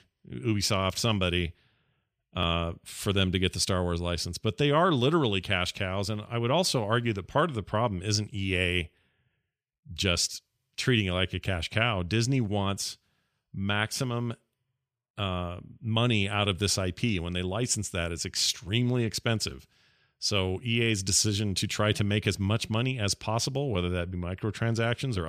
Ubisoft, somebody, uh, for them to get the Star Wars license. But they are literally cash cows, and I would also argue that part of the problem isn't EA just treating it like a cash cow. Disney wants maximum uh money out of this ip when they license that is extremely expensive so ea's decision to try to make as much money as possible whether that be microtransactions or